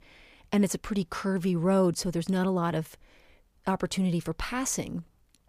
and it's a pretty curvy road, so there's not a lot of opportunity for passing.